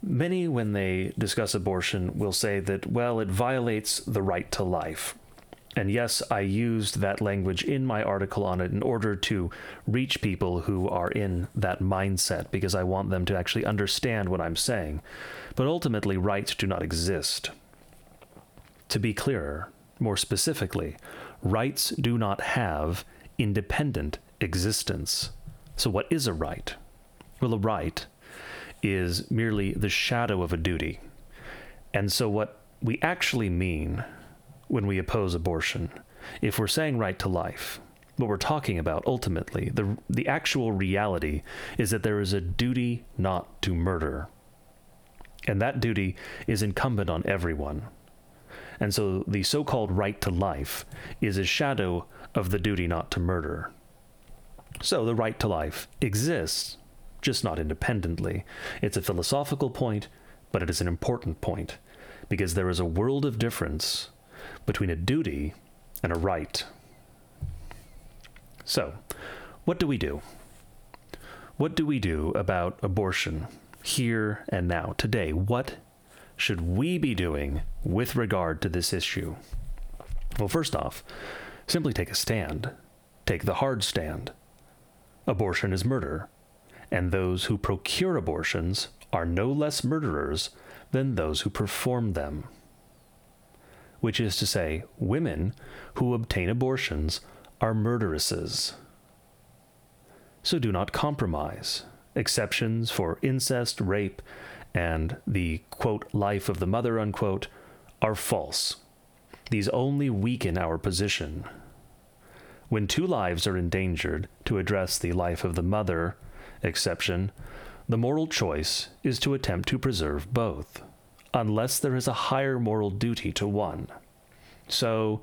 many when they discuss abortion will say that well it violates the right to life and yes, I used that language in my article on it in order to reach people who are in that mindset because I want them to actually understand what I'm saying. But ultimately, rights do not exist. To be clearer, more specifically, rights do not have independent existence. So, what is a right? Well, a right is merely the shadow of a duty. And so, what we actually mean when we oppose abortion if we're saying right to life what we're talking about ultimately the the actual reality is that there is a duty not to murder and that duty is incumbent on everyone and so the so-called right to life is a shadow of the duty not to murder so the right to life exists just not independently it's a philosophical point but it is an important point because there is a world of difference between a duty and a right. So, what do we do? What do we do about abortion here and now, today? What should we be doing with regard to this issue? Well, first off, simply take a stand. Take the hard stand. Abortion is murder, and those who procure abortions are no less murderers than those who perform them. Which is to say, women who obtain abortions are murderesses. So do not compromise. Exceptions for incest, rape, and the quote, life of the mother unquote, are false. These only weaken our position. When two lives are endangered, to address the life of the mother exception, the moral choice is to attempt to preserve both. Unless there is a higher moral duty to one. So,